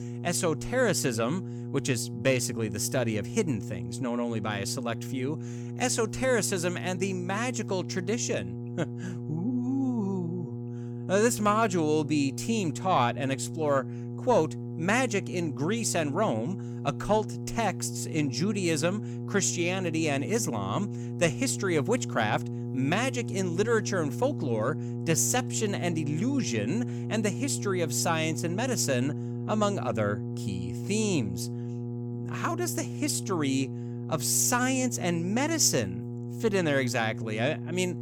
esotericism which is basically the study of hidden things known only by a select few esotericism and the magical tradition Ooh. this module will be team taught and explore quote magic in greece and rome occult texts in judaism christianity and islam the history of witchcraft Magic in literature and folklore, deception and illusion, and the history of science and medicine, among other key themes. How does the history of science and medicine fit in there exactly? I, I mean,